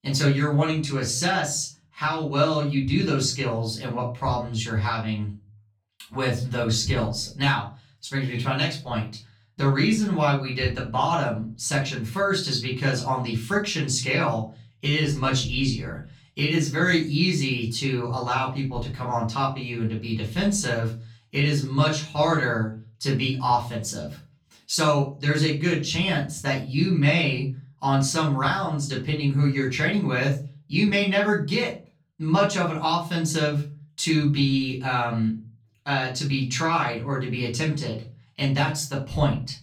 And so you're wanting to assess how well you do those skills and what problems you're having with those skills. Now, this brings me to my next point. The reason why we did the bottom section first is because on the friction scale, it is much easier. It is very easy to allow people to come on top of you and to be defensive it is much harder to be offensive so there's a good chance that you may on some rounds depending who you're training with you may never get much of an offensive to be um, uh, to be tried or to be attempted and that's the point